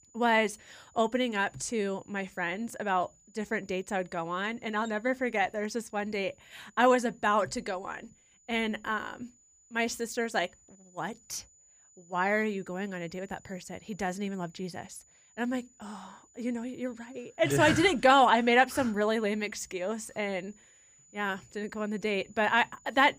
was opening up to my friends about different dates I would go on, and I'll never forget. There's this one date I was about to go on, and um, my sister's like, "What? Why are you going on a date with that person? He doesn't even love Jesus." And I'm like, oh, you know, you're right. And so I didn't go. I made up some really lame excuse and yeah, didn't go on the date. But I that